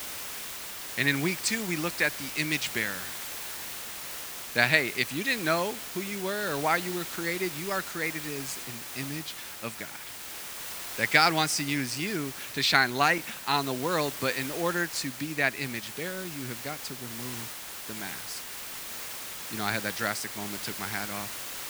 And in week two, we looked at the image bearer that, hey, if you didn't know who you were or why you were created, you are created as an image of God that god wants to use you to shine light on the world but in order to be that image bearer you have got to remove the mask you know i had that drastic moment took my hat off